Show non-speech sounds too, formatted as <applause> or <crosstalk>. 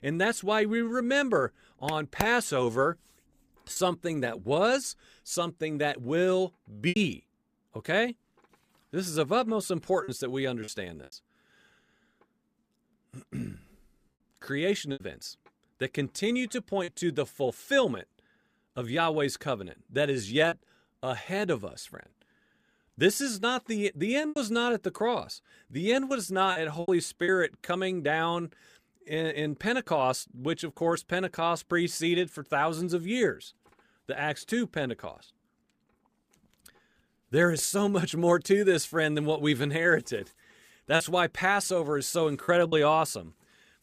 And that's why we remember on Passover something that was, something that will be. Okay? This is of utmost importance that we understand this. <clears throat> Creation events that continue to point to the fulfillment of Yahweh's covenant that is yet ahead of us, friend. This is not the the end. Was not at the cross. The end was not at Holy Spirit coming down in, in Pentecost, which of course Pentecost preceded for thousands of years, the Acts two Pentecost. There is so much more to this friend than what we've inherited. That's why Passover is so incredibly awesome